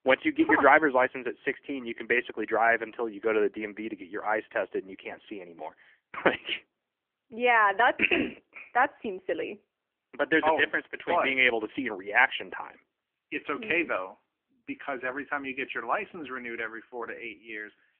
Once you get huh. your driver's license at 16, you can basically drive until you go to the DMV to get your eyes tested and you can't see anymore. Like Yeah, that seems, that seems silly. But there's oh, a difference between being able to see and reaction time. It's okay mm-hmm. though because every time you get your license renewed every 4 to 8 years,